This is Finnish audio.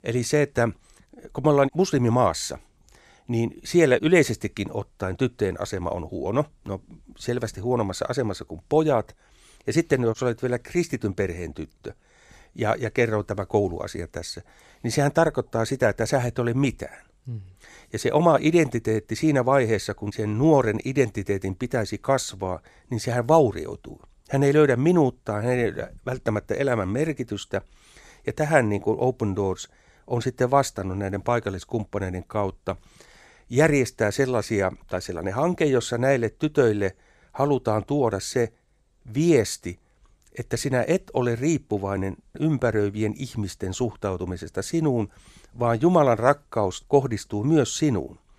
Eli se, että kun me ollaan muslimimaassa, niin siellä yleisestikin ottaen tyttöjen asema on huono, no selvästi huonommassa asemassa kuin pojat. Ja sitten jos olet vielä kristityn perheen tyttö ja, ja kerro tämä kouluasia tässä, niin sehän tarkoittaa sitä, että sä et ole mitään. Mm. Ja se oma identiteetti siinä vaiheessa, kun sen nuoren identiteetin pitäisi kasvaa, niin sehän vaurioituu. Hän ei löydä minuuttaa, hän ei löydä välttämättä elämän merkitystä ja tähän niin kuin Open Doors on sitten vastannut näiden paikalliskumppaneiden kautta, Järjestää sellaisia tai sellainen hanke, jossa näille tytöille halutaan tuoda se viesti, että sinä et ole riippuvainen ympäröivien ihmisten suhtautumisesta sinuun, vaan Jumalan rakkaus kohdistuu myös sinuun,